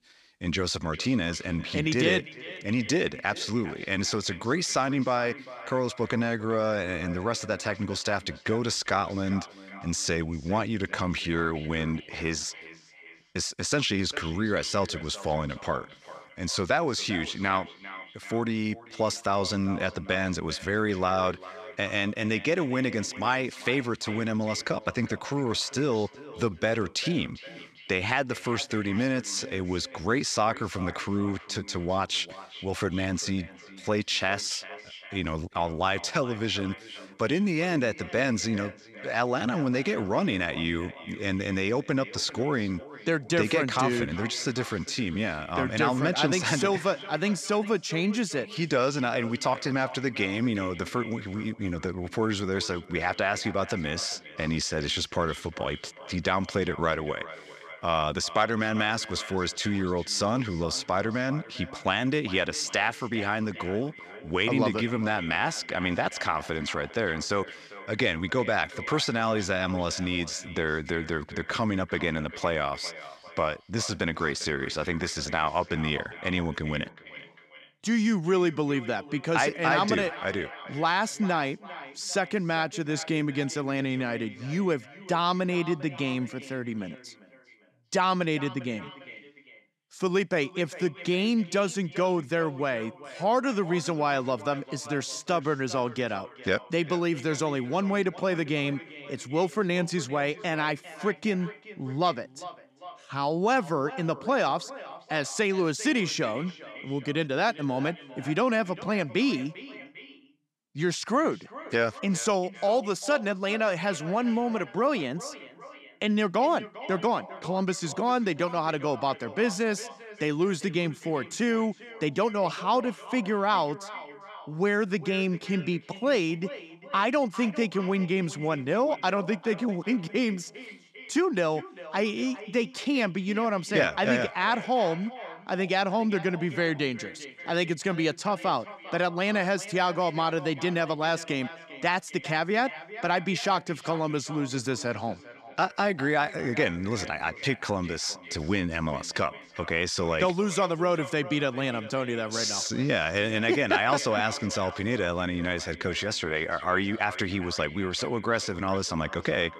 in joseph martinez and he, and he did, did. It, and he did absolutely and so it's a great signing by carlos bocanegra and the rest of that technical staff to go to scotland and say we want you to come here when his is essentially, his career at Celtic was falling apart, and so that was huge. Now, forty plus thousand at the bends, it was very loud, and, and and they get a win against my favorite to win MLS Cup. I think the Crew are still the better team. They had the first thirty minutes. It was great soccer from the Crew to to watch Wilfred Nancy play chess, you know, on live television. But in the end, at the bends, you know, Atlanta when they get running at you and and they open up the scoring. They're different, they get confident. Dude. They're just a different team, yeah. Um, They're and different. I'll mention I think Silva. I think Silva changes it. He does. And I, and we talked to him after the game. You know, the first we you know the reporters were there. So we have to ask you about the miss. And he said it's just part of football. He, he downplayed it right away. Uh, the Spider Man mask was for his two year old son who loves Spider Man. He planned it. He had a staffer behind the goal waiting to it. give him that mask. I mean, that's confidence right there. And so again we go back the personalities that mls needs they're, they're, they're, they're coming up again in the playoffs but this has been a great series i think this is now up in the air anyone can win it do you really believe that because i, and I, do. Gonna, I do last night second match of this game against atlanta united you have dominated the game for 30 minutes dominated the game Felipe, if the game doesn't go their way, part of the reason why I love them is they're stubborn as all get out. Yep. They believe there's only one way to play the game. It's Wilford Nancy's way, and I freaking love it. However, in the playoffs, as St. Louis City shown, and we'll get into that in a moment, if you don't have a plan B, you're screwed. Yeah. And so all of a sudden Atlanta has one moment of brilliance and they're gone. They're gone. Columbus is gone. They don't know how to go about their business. They lose the game 4-2. They don't know how to figure out where the game can be played. I don't think they can win games 1-0. I don't think they can win games 2 0. they can, but you know what I'm saying? Yeah, yeah, I think yeah. at home, I think at home they're going to be very dangerous. I think it's going to be a tough out. But Atlanta has Tiago Almada. They didn't have a last game. That's the caveat. But I'd be shocked if Columbus loses this at home. I, I agree. I, again, listen. I, I picked Columbus to win MLS Cup. Okay, so like they'll lose on the road if they beat Atlanta. I'm telling you that right now. So yeah, and, and again, I also asked Gonzalo Pineda, Atlanta United's head coach, yesterday. Are, are you after he was like, we were so aggressive and all this? I'm like, okay,